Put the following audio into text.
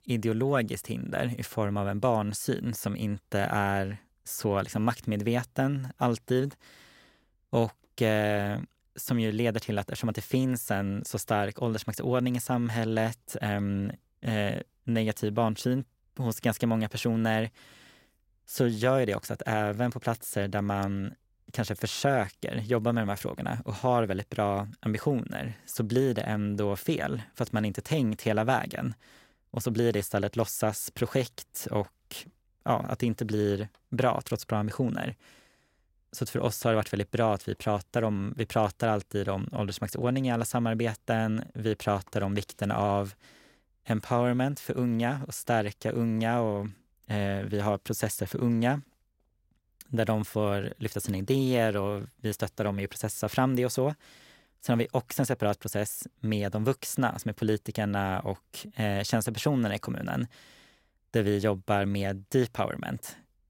ideologiskt hinder i form av en barnsyn som inte är så liksom maktmedveten alltid. Och som ju leder till att eftersom att det finns en så stark åldersmaktsordning i samhället, negativ barnsyn hos ganska många personer, så gör ju det också att även på platser där man kanske försöker jobba med de här frågorna och har väldigt bra ambitioner så blir det ändå fel för att man inte tänkt hela vägen. Och så blir det istället projekt och ja, att det inte blir bra trots bra ambitioner. Så för oss har det varit väldigt bra att vi pratar om, vi pratar alltid om åldersmaktsordning i alla samarbeten. Vi pratar om vikten av empowerment för unga och stärka unga. och vi har processer för unga där de får lyfta sina idéer och vi stöttar dem i att processa fram det och så. Sen har vi också en separat process med de vuxna, som alltså är politikerna och eh, tjänstepersonerna i kommunen, där vi jobbar med depowerment.